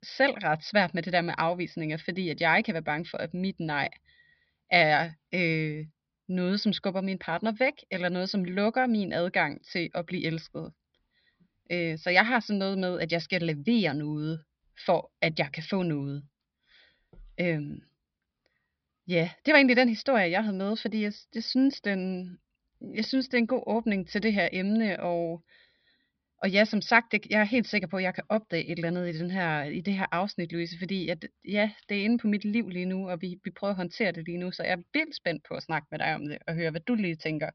selv ret svært med det der med afvisninger, fordi at jeg kan være bange for, at mit nej er noget, som skubber min partner væk, eller noget, som lukker min adgang til at blive elsket. Så jeg har sådan noget med, at jeg skal levere noget, for at jeg kan få noget. Ja, yeah, det var egentlig den historie, jeg havde med, fordi jeg, jeg, synes, den, jeg synes, det er en god åbning til det her emne, og, og ja, som sagt, det, jeg er helt sikker på, at jeg kan opdage et eller andet i, den her, i det her afsnit, Louise, fordi at, ja, det er inde på mit liv lige nu, og vi, vi prøver at håndtere det lige nu, så jeg er vildt spændt på at snakke med dig om det, og høre, hvad du lige tænker.